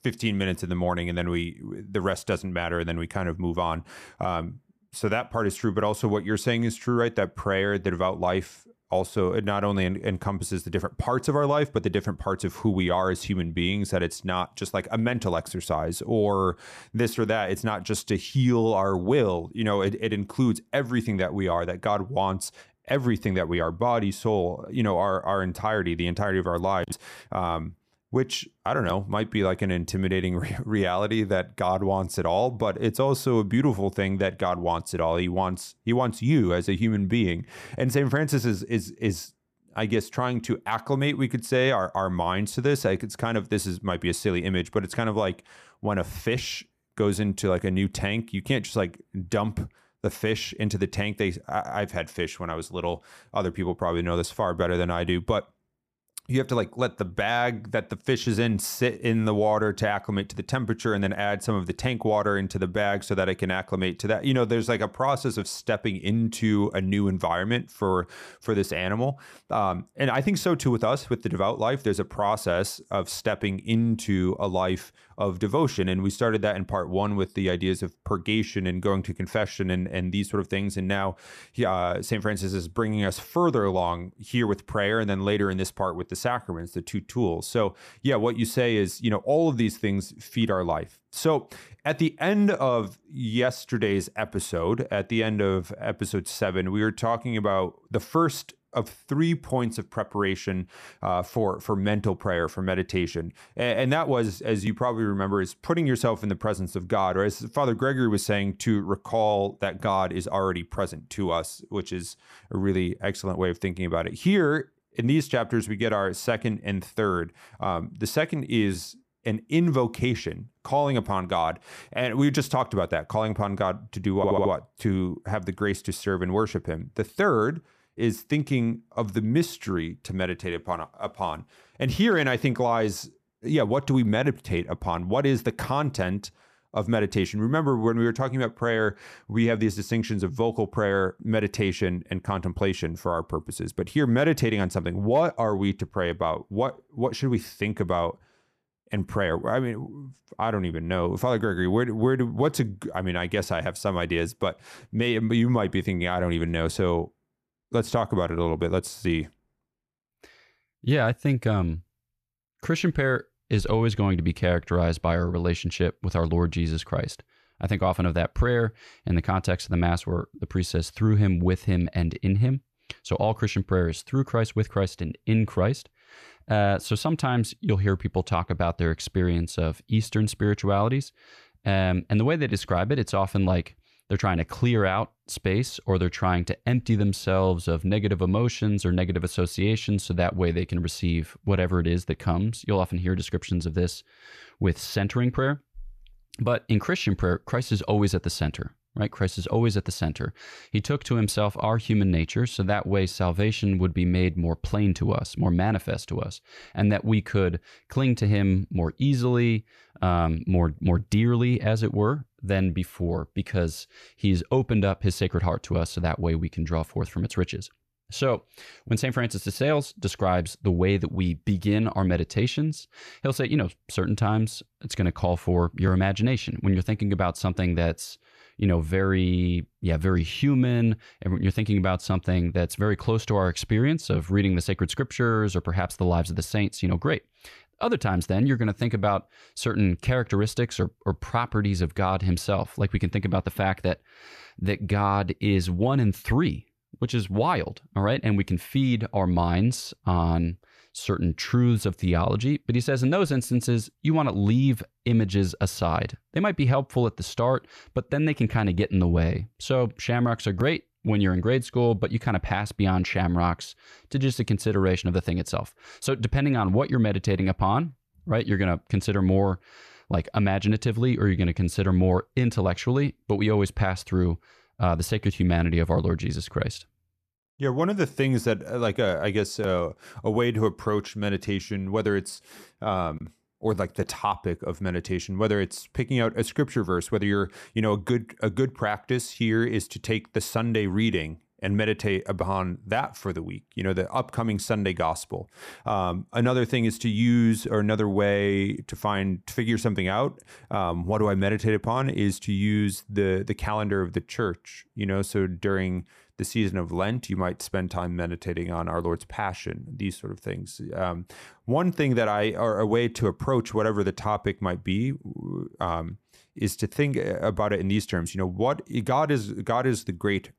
15 minutes in the morning and then we the rest doesn't matter and then we kind of move on um, so that part is true but also what you're saying is true right that prayer the devout life also, it not only encompasses the different parts of our life, but the different parts of who we are as human beings. That it's not just like a mental exercise or this or that. It's not just to heal our will. You know, it, it includes everything that we are, that God wants everything that we are body, soul, you know, our, our entirety, the entirety of our lives. Um, which i don't know might be like an intimidating re- reality that god wants it all but it's also a beautiful thing that god wants it all he wants he wants you as a human being and saint francis is is is i guess trying to acclimate we could say our our minds to this like it's kind of this is might be a silly image but it's kind of like when a fish goes into like a new tank you can't just like dump the fish into the tank they I, i've had fish when i was little other people probably know this far better than i do but you have to like let the bag that the fish is in sit in the water to acclimate to the temperature, and then add some of the tank water into the bag so that it can acclimate to that. You know, there's like a process of stepping into a new environment for for this animal, um, and I think so too with us with the devout life. There's a process of stepping into a life of devotion, and we started that in part one with the ideas of purgation and going to confession and and these sort of things, and now uh, St. Francis is bringing us further along here with prayer, and then later in this part with the. Sacraments, the two tools. So, yeah, what you say is, you know, all of these things feed our life. So, at the end of yesterday's episode, at the end of episode seven, we were talking about the first of three points of preparation uh, for, for mental prayer, for meditation. And, and that was, as you probably remember, is putting yourself in the presence of God, or as Father Gregory was saying, to recall that God is already present to us, which is a really excellent way of thinking about it. Here, in these chapters we get our second and third um, the second is an invocation calling upon god and we just talked about that calling upon god to do what to have the grace to serve and worship him the third is thinking of the mystery to meditate upon, upon. and herein i think lies yeah what do we meditate upon what is the content Of meditation. Remember when we were talking about prayer, we have these distinctions of vocal prayer, meditation, and contemplation for our purposes. But here, meditating on something—what are we to pray about? What what should we think about in prayer? I mean, I don't even know, Father Gregory. Where where do what's a? I mean, I guess I have some ideas, but may you might be thinking I don't even know. So let's talk about it a little bit. Let's see. Yeah, I think um, Christian prayer. Is always going to be characterized by our relationship with our Lord Jesus Christ. I think often of that prayer in the context of the Mass where the priest says, through him, with him, and in him. So all Christian prayer is through Christ, with Christ, and in Christ. Uh, so sometimes you'll hear people talk about their experience of Eastern spiritualities. Um, and the way they describe it, it's often like, they're trying to clear out space or they're trying to empty themselves of negative emotions or negative associations so that way they can receive whatever it is that comes. You'll often hear descriptions of this with centering prayer. But in Christian prayer, Christ is always at the center. Right? Christ is always at the center. He took to himself our human nature so that way salvation would be made more plain to us, more manifest to us, and that we could cling to him more easily, um, more more dearly as it were, than before because he's opened up his sacred heart to us so that way we can draw forth from its riches. So when St. Francis de Sales describes the way that we begin our meditations, he'll say, you know, certain times it's going to call for your imagination when you're thinking about something that's, you know, very, yeah, very human. And when you're thinking about something that's very close to our experience of reading the sacred scriptures or perhaps the lives of the saints, you know, great. Other times then you're going to think about certain characteristics or, or properties of God himself. Like we can think about the fact that, that God is one in three which is wild all right and we can feed our minds on certain truths of theology but he says in those instances you want to leave images aside they might be helpful at the start but then they can kind of get in the way so shamrocks are great when you're in grade school but you kind of pass beyond shamrocks to just a consideration of the thing itself so depending on what you're meditating upon right you're going to consider more like imaginatively or you're going to consider more intellectually but we always pass through uh, the sacred humanity of our lord jesus christ yeah one of the things that like uh, i guess uh, a way to approach meditation whether it's um, or like the topic of meditation whether it's picking out a scripture verse whether you're you know a good a good practice here is to take the sunday reading and meditate upon that for the week you know the upcoming sunday gospel um, another thing is to use or another way to find to figure something out um, what do i meditate upon is to use the the calendar of the church you know so during the season of Lent, you might spend time meditating on our Lord's Passion, these sort of things. Um, one thing that I, or a way to approach whatever the topic might be, um, is to think about it in these terms. You know, what God is, God is the great